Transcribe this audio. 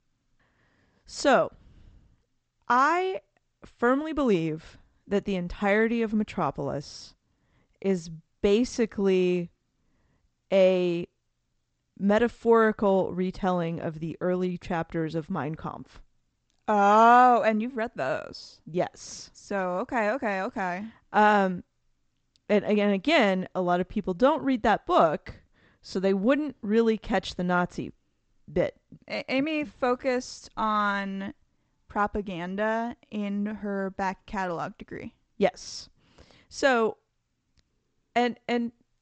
So I firmly believe. That the entirety of Metropolis is basically a metaphorical retelling of the early chapters of Mein Kampf. Oh, and you've read those? Yes. So okay, okay, okay. Um, and again, again, a lot of people don't read that book, so they wouldn't really catch the Nazi bit. A- Amy focused on propaganda in her back catalog degree yes so and and